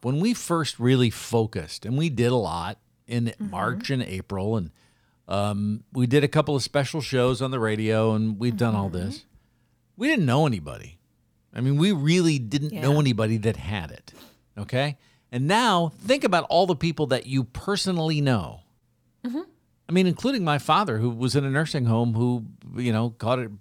when we first really focused and we did a lot in mm-hmm. march and april and um, we did a couple of special shows on the radio and we've done mm-hmm. all this we didn't know anybody i mean we really didn't yeah. know anybody that had it okay and now think about all the people that you personally know. mm-hmm i mean including my father who was in a nursing home who you know got it